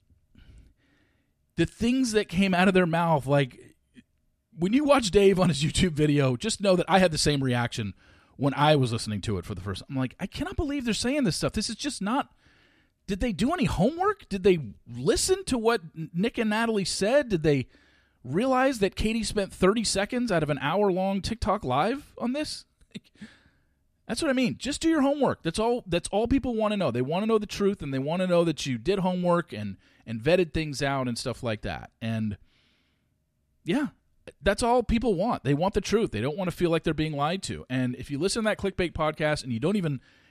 the things that came out of their mouth, like when you watch Dave on his YouTube video, just know that I had the same reaction when I was listening to it for the first time. I'm like, I cannot believe they're saying this stuff. This is just not Did they do any homework? Did they listen to what Nick and Natalie said? Did they realize that Katie spent thirty seconds out of an hour long TikTok live on this? Like, that's what I mean. Just do your homework. That's all that's all people want to know. They want to know the truth and they want to know that you did homework and, and vetted things out and stuff like that. And yeah, that's all people want. They want the truth. They don't want to feel like they're being lied to. And if you listen to that clickbait podcast and you don't even